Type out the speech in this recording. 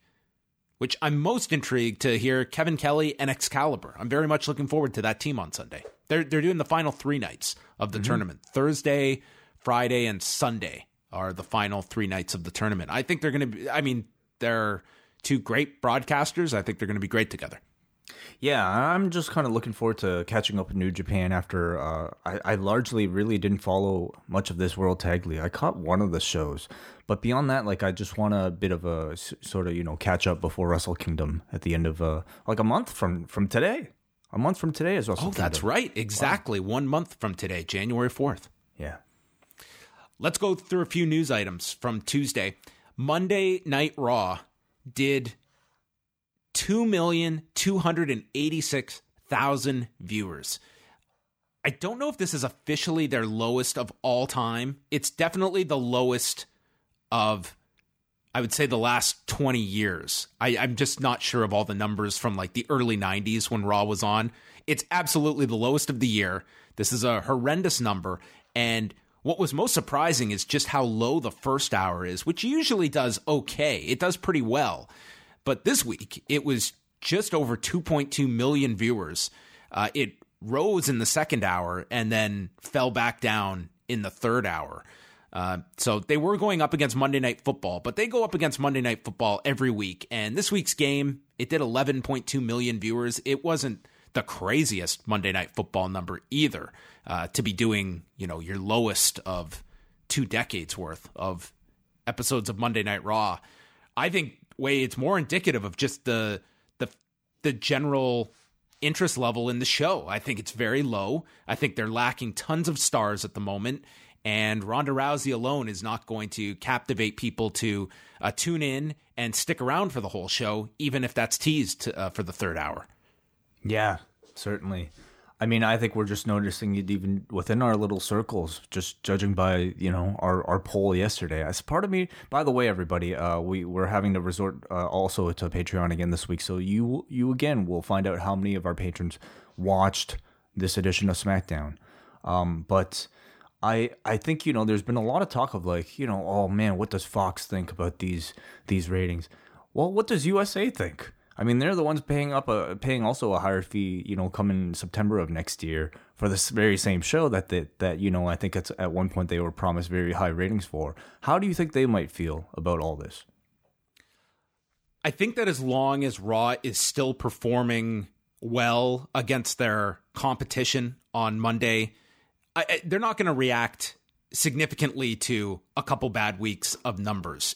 which I'm most intrigued to hear Kevin Kelly and Excalibur I'm very much looking forward to that team on Sunday they're, they're doing the final three nights of the mm-hmm. tournament Thursday Friday and Sunday are the final three nights of the tournament? I think they're going to be. I mean, they're two great broadcasters. I think they're going to be great together. Yeah, I'm just kind of looking forward to catching up in New Japan after uh, I, I largely really didn't follow much of this World Tag League. I caught one of the shows, but beyond that, like I just want a bit of a sort of you know catch up before Wrestle Kingdom at the end of uh like a month from from today. A month from today is Wrestle oh, Kingdom. that's right, exactly wow. one month from today, January fourth. Yeah. Let's go through a few news items from Tuesday. Monday Night Raw did 2,286,000 viewers. I don't know if this is officially their lowest of all time. It's definitely the lowest of, I would say, the last 20 years. I, I'm just not sure of all the numbers from like the early 90s when Raw was on. It's absolutely the lowest of the year. This is a horrendous number. And what was most surprising is just how low the first hour is, which usually does okay. It does pretty well. But this week, it was just over 2.2 million viewers. Uh, it rose in the second hour and then fell back down in the third hour. Uh, so they were going up against Monday Night Football, but they go up against Monday Night Football every week. And this week's game, it did 11.2 million viewers. It wasn't. The craziest Monday Night Football number either uh, to be doing, you know, your lowest of two decades worth of episodes of Monday Night Raw. I think way well, it's more indicative of just the, the the general interest level in the show. I think it's very low. I think they're lacking tons of stars at the moment, and Ronda Rousey alone is not going to captivate people to uh, tune in and stick around for the whole show, even if that's teased uh, for the third hour. Yeah, certainly. I mean, I think we're just noticing it even within our little circles. Just judging by you know our, our poll yesterday, as part of me. By the way, everybody, uh, we we're having to resort uh, also to Patreon again this week. So you you again will find out how many of our patrons watched this edition of SmackDown. Um, but I I think you know there's been a lot of talk of like you know oh man what does Fox think about these these ratings? Well, what does USA think? I mean, they're the ones paying up, a paying also a higher fee. You know, coming September of next year for this very same show that that that, you know, I think at one point they were promised very high ratings for. How do you think they might feel about all this? I think that as long as Raw is still performing well against their competition on Monday, they're not going to react significantly to a couple bad weeks of numbers.